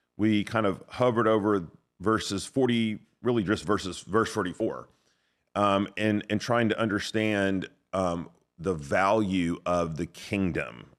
we kind of hovered over verses forty, really just verses verse forty four, um, and and trying to understand um, the value of the kingdom.